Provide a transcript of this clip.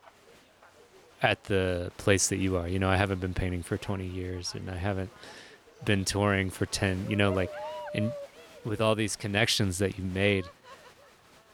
at the place that you are, you know, I haven't been painting for twenty years, and I haven't been touring for ten, you know, like and with all these connections that you've made